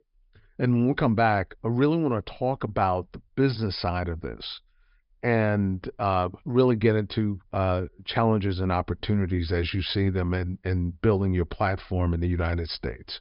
and when we come back, I really want to talk about the business side of this and uh, really get into uh, challenges and opportunities as you see them in, in building your platform in the united states